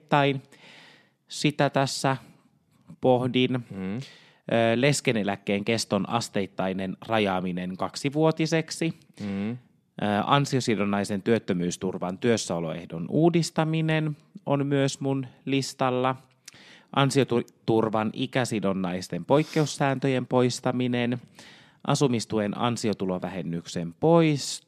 – sitä tässä pohdin. Mm. Leskeneläkkeen keston asteittainen rajaaminen kaksivuotiseksi. Mm. Ansiosidonnaisen työttömyysturvan työssäoloehdon uudistaminen on myös mun listalla. Ansioturvan ikäsidonnaisten poikkeussääntöjen poistaminen. Asumistuen ansiotulovähennyksen